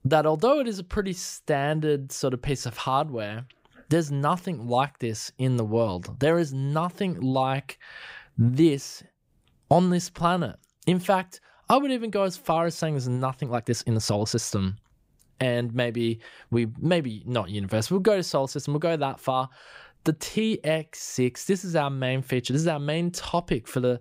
that although it is a pretty standard sort of piece of hardware there's nothing like this in the world there is nothing like this on this planet in fact i would even go as far as saying there's nothing like this in the solar system and maybe we maybe not universe we'll go to solar system we'll go that far the tx6 this is our main feature this is our main topic for the